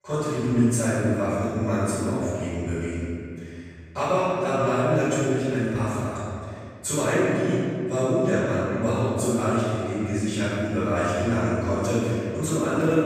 konnte die Polizei den bewaffneten Mann zum Aufgeben bewegen. Aber da bleiben natürlich ein paar Fragen. Zum einen die warum der Mann überhaupt so leicht in den gesicherten Bereich gelangen konnte, und zum anderen,